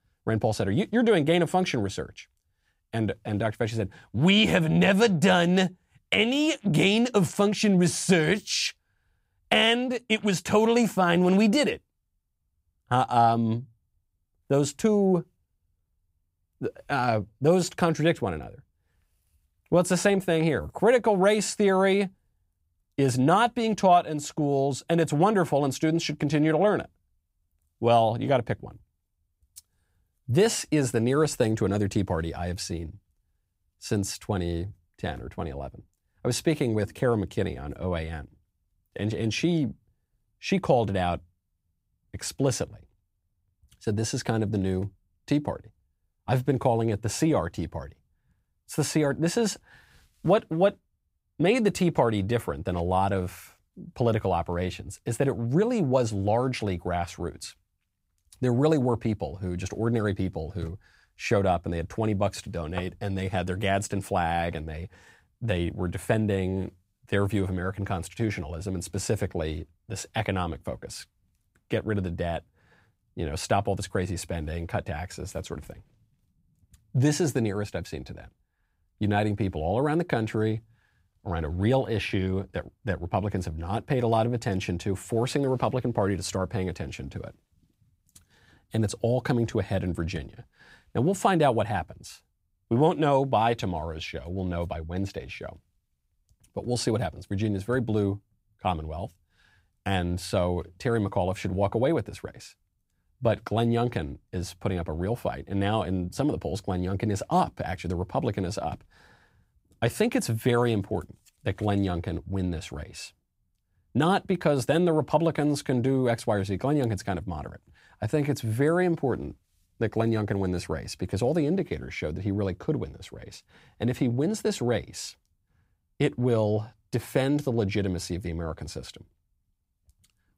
Rand Paul said, you, you're doing gain of function research. And, and Dr. Fauci said, we have never done any gain-of-function research, and it was totally fine when we did it. Uh, um, those two, uh, those contradict one another. well, it's the same thing here. critical race theory is not being taught in schools, and it's wonderful, and students should continue to learn it. well, you got to pick one. this is the nearest thing to another tea party i have seen since 2010 or 2011. I was speaking with Kara McKinney on OAN, and, and she she called it out explicitly. Said, this is kind of the new Tea Party. I've been calling it the CR Tea Party. It's the CR- This is what, what made the Tea Party different than a lot of political operations is that it really was largely grassroots. There really were people who, just ordinary people, who showed up and they had 20 bucks to donate, and they had their Gadsden flag and they they were defending their view of American constitutionalism and specifically this economic focus: get rid of the debt, you know, stop all this crazy spending, cut taxes, that sort of thing. This is the nearest I've seen to that: uniting people all around the country around a real issue that, that Republicans have not paid a lot of attention to, forcing the Republican Party to start paying attention to it. And it's all coming to a head in Virginia. Now we'll find out what happens. We won't know by tomorrow's show. We'll know by Wednesday's show. But we'll see what happens. Virginia's very blue commonwealth. And so Terry McAuliffe should walk away with this race. But Glenn Youngkin is putting up a real fight. And now in some of the polls, Glenn Youngkin is up. Actually, the Republican is up. I think it's very important that Glenn Youngkin win this race. Not because then the Republicans can do X, Y, or Z. Glenn Youngkin's kind of moderate. I think it's very important that glenn young can win this race because all the indicators showed that he really could win this race and if he wins this race it will defend the legitimacy of the american system